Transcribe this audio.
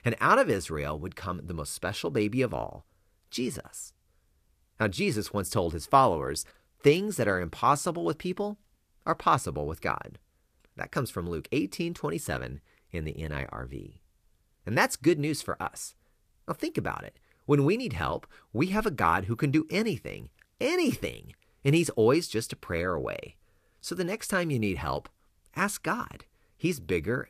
and out of Israel would come the most special baby of all, Jesus. Now Jesus once told his followers, "Things that are impossible with people are possible with God." That comes from Luke 18:27 in the NIRV. And that's good news for us. Now think about it. When we need help, we have a God who can do anything, anything. And he's always just a prayer away. So the next time you need help, ask God. He's bigger